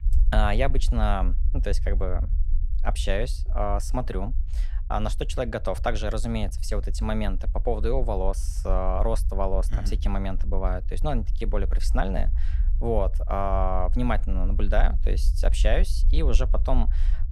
я обычно, ну, то есть, как бы, общаюсь, смотрю. А на что человек готов? Также, разумеется, все вот эти моменты по поводу его волос, роста волос, mm-hmm. там всякие моменты бывают. То есть, ну, они такие более профессиональные. Вот внимательно наблюдаю, то есть, общаюсь и уже потом.